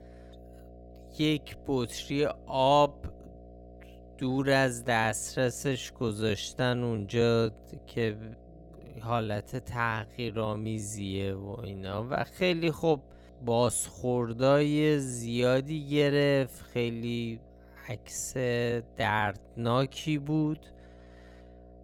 یک بطری آب دور از دسترسش گذاشتن اونجا که حالت تغییرآمیزیه و اینا و خیلی خب بازخوردای زیادی گرفت خیلی عکس دردناکی بود